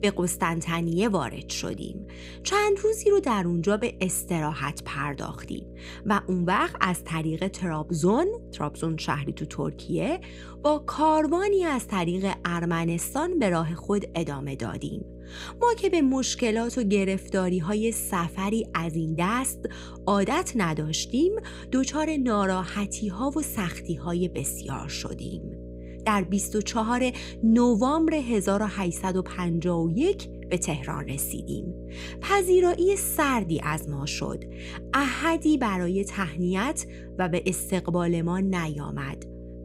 به قسطنطنیه وارد شدیم. چند روزی رو در اونجا به استراحت پرداختیم و اون وقت از طریق ترابزون، ترابزون شهری تو ترکیه، با کاروانی از طریق ارمنستان به راه خود ادامه دادیم. ما که به مشکلات و گرفتاری های سفری از این دست عادت نداشتیم دچار ناراحتی ها و سختی های بسیار شدیم. در 24 نوامبر 1851 به تهران رسیدیم پذیرایی سردی از ما شد اهدی برای تهنیت و به استقبال ما نیامد